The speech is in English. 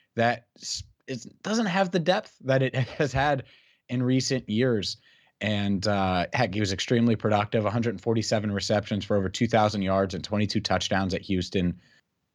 that is, doesn't have the depth that it has had in recent years and uh, heck he was extremely productive 147 receptions for over 2000 yards and 22 touchdowns at houston